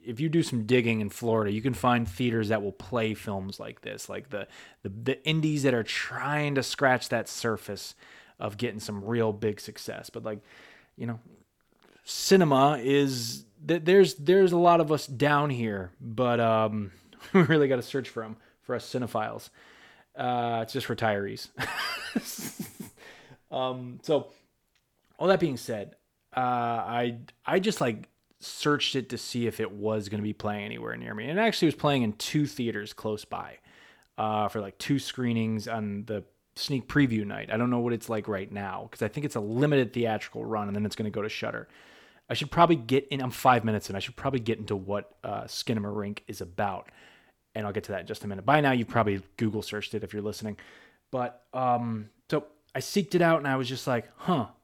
if you do some digging in florida you can find theaters that will play films like this like the the, the indies that are trying to scratch that surface of getting some real big success but like you know cinema is that there's there's a lot of us down here but um we really got to search for them for us cinephiles uh it's just retirees um so all that being said uh i i just like searched it to see if it was going to be playing anywhere near me and it actually was playing in two theaters close by uh for like two screenings on the sneak preview night i don't know what it's like right now because i think it's a limited theatrical run and then it's going to go to shutter I should probably get in, I'm five minutes in, I should probably get into what uh, Skin and Rink is about, and I'll get to that in just a minute. By now, you've probably Google searched it if you're listening, but um, so I seeked it out and I was just like, huh,